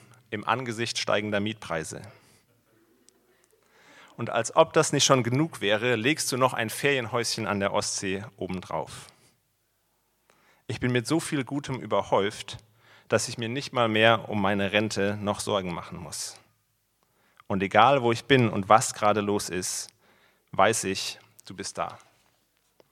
im Angesicht steigender Mietpreise. Und als ob das nicht schon genug wäre, legst du noch ein Ferienhäuschen an der Ostsee obendrauf. Ich bin mit so viel Gutem überhäuft, dass ich mir nicht mal mehr um meine Rente noch Sorgen machen muss. Und egal wo ich bin und was gerade los ist, weiß ich, du bist da.